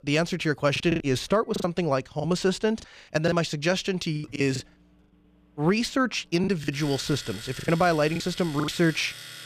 the answer to your question is start with something like Home Assistant, and then my suggestion to you is research individual systems. If you're going to buy a lighting system, research